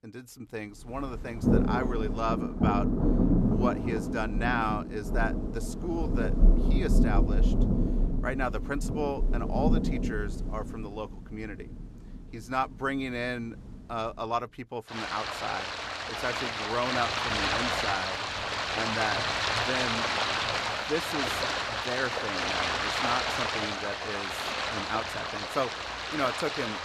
and did some things, one of the things that I really love about what he has done now is that the school that he established right now, the principal and all the teachers are from the local community. He's not bringing in a, a lot of people from the outside. It's actually grown up from the inside, and that then. This is their thing now. It's not something that is an outside thing. So, you know, it took him,